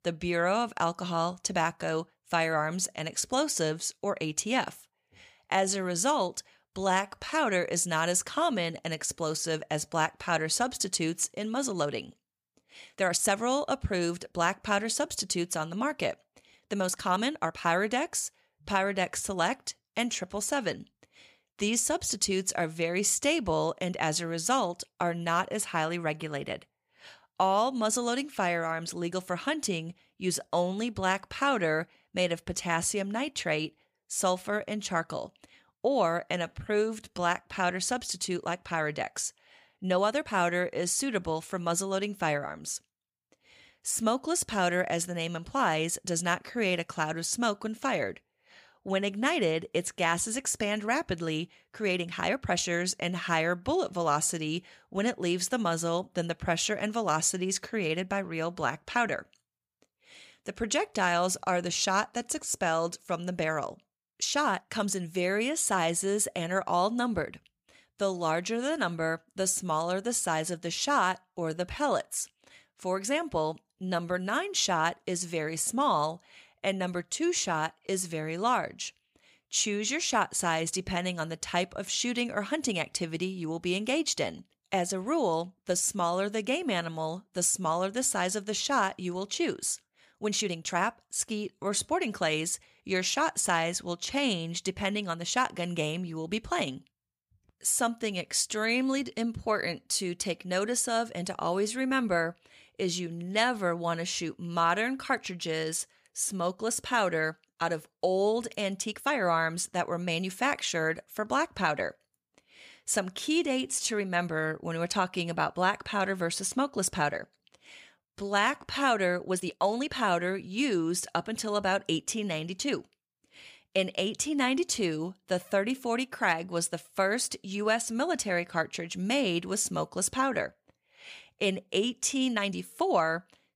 the Bureau of Alcohol, Tobacco, Firearms and Explosives or ATF. As a result, black powder is not as common an explosive as black powder substitutes in muzzle loading. There are several approved black powder substitutes on the market. The most common are Pyrodex, Pyrodex Select, and 777 these substitutes are very stable and as a result are not as highly regulated all muzzleloading firearms legal for hunting use only black powder made of potassium nitrate sulfur and charcoal or an approved black powder substitute like pyrodex no other powder is suitable for muzzleloading firearms smokeless powder as the name implies does not create a cloud of smoke when fired. When ignited, its gases expand rapidly, creating higher pressures and higher bullet velocity when it leaves the muzzle than the pressure and velocities created by real black powder. The projectiles are the shot that's expelled from the barrel. Shot comes in various sizes and are all numbered. The larger the number, the smaller the size of the shot or the pellets. For example, number nine shot is very small. And number two shot is very large. Choose your shot size depending on the type of shooting or hunting activity you will be engaged in. As a rule, the smaller the game animal, the smaller the size of the shot you will choose. When shooting trap, skeet, or sporting clays, your shot size will change depending on the shotgun game you will be playing. Something extremely important to take notice of and to always remember is you never want to shoot modern cartridges smokeless powder out of old antique firearms that were manufactured for black powder some key dates to remember when we we're talking about black powder versus smokeless powder. black powder was the only powder used up until about 1892 in 1892 the thirty forty krag was the first u s military cartridge made with smokeless powder in 1894.